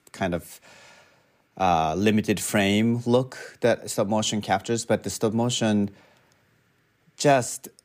kind of uh, limited frame look that stop motion captures, but the stop motion, just